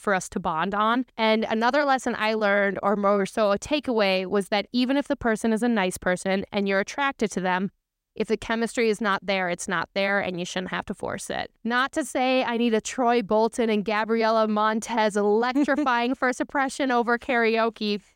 for us to bond on. And another lesson I learned, or more so a takeaway, was that even if the person is a nice person and you're attracted to them, if the chemistry is not there it's not there and you shouldn't have to force it not to say i need a troy bolton and gabriela montez electrifying for suppression over karaoke